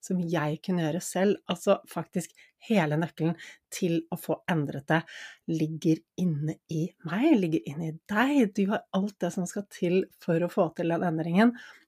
som jeg kunne gjøre selv, altså faktisk hele nøkkelen til å få endret det ligger inne i meg, ligger inne i deg, du har alt det som skal til for å få til den endringen.